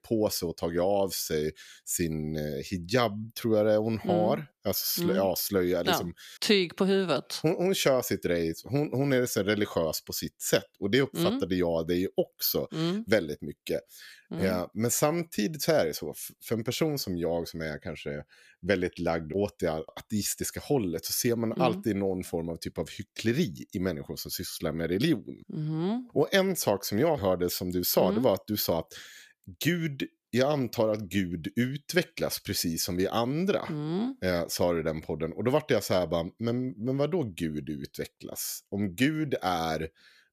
på sig och tagit av sig sin hijab, tror jag är, hon har. Mm. Slö, mm. ja, slöja. Liksom, ja. Tyg på huvudet. Hon, hon kör sitt race. Hon, hon är liksom religiös på sitt sätt. Och det uppfattade mm. jag dig också mm. väldigt mycket. Mm. Ja, men samtidigt så är det så, för en person som jag som är kanske väldigt lagd åt det ateistiska hållet, så ser man mm. alltid någon form av, typ av hyckleri i människor som sysslar med religion. Mm. Och en sak som jag hörde som du sa, mm. det var att du sa att Gud jag antar att Gud utvecklas precis som vi andra, mm. eh, sa du i den podden. Och då vart det jag så här, bara, men, men då Gud utvecklas? Om Gud är